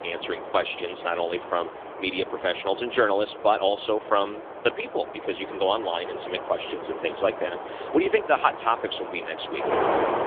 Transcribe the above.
answering questions not only from media professionals and journalists but also from the people because you can go online and submit questions and things like that what do you think the hot topics will be next week